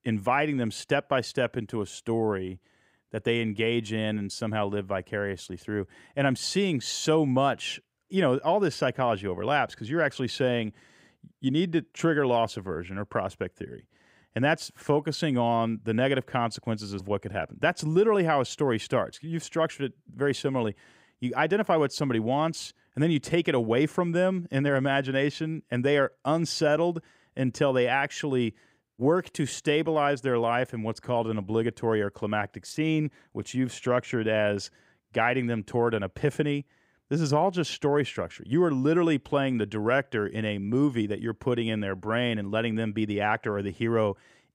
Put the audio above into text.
inviting them step by step into a story that they engage in and somehow live vicariously through and i'm seeing so much you know, all this psychology overlaps because you're actually saying you need to trigger loss aversion or prospect theory. And that's focusing on the negative consequences of what could happen. That's literally how a story starts. You've structured it very similarly. You identify what somebody wants, and then you take it away from them in their imagination, and they are unsettled until they actually work to stabilize their life in what's called an obligatory or climactic scene, which you've structured as guiding them toward an epiphany. This is all just story structure. You are literally playing the director in a movie that you're putting in their brain and letting them be the actor or the hero